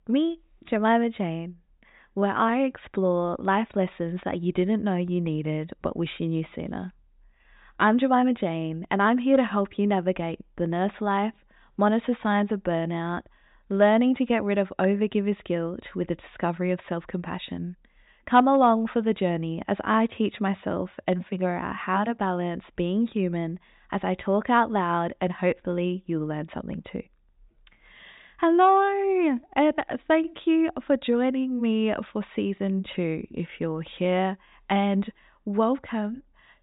me, Jemima Jane, where I explore life lessons that you didn't know you needed but wish you knew sooner. I'm Jemima Jane, and I'm here to help you navigate the nurse life, monitor signs of burnout, learning to get rid of overgiver's guilt with the discovery of self compassion. Come along for the journey as I teach myself and figure out how to balance being human as I talk out loud, and hopefully, you'll learn something too. Hello, and thank you for joining me for season two. If you're here, and welcome